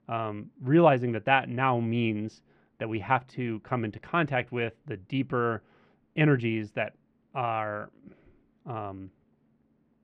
um, realizing that that now means that we have to come into contact with the deeper energies that are um,